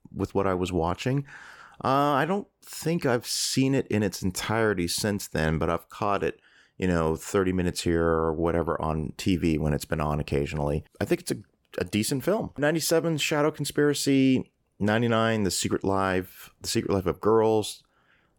with what I was watching. Uh, I don't think I've seen it in its entirety since then, but I've caught it, you know, 30 minutes here or whatever on TV when it's been on occasionally. I think it's a a decent film. 97 Shadow Conspiracy, 99 The Secret Life, The Secret Life of Girls.